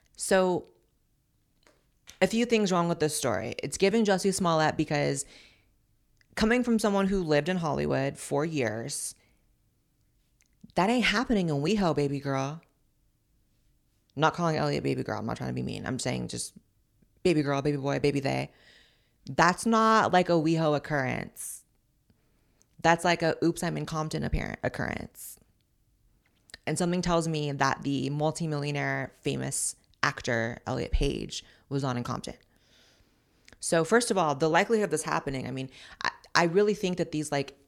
So, a few things wrong with this story. It's giving Jesse Smollett because, coming from someone who lived in Hollywood for years, that ain't happening in WeHo, baby girl. I'm not calling Elliot baby girl. I'm not trying to be mean. I'm saying just baby girl, baby boy, baby they. That's not like a WeHo occurrence. That's like a oops, I'm in Compton apparent occurrence. And something tells me that the multimillionaire famous actor Elliot Page was on in compton so first of all the likelihood of this happening i mean i, I really think that these like